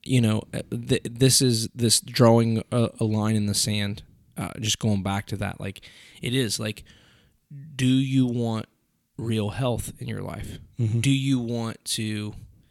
you know th- this is this drawing a, a line in the sand uh, just going back to that like it is like do you want real health in your life mm-hmm. do you want to